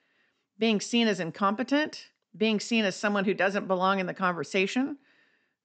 Being seen as incompetent, being seen as someone who doesn't belong in the conversation,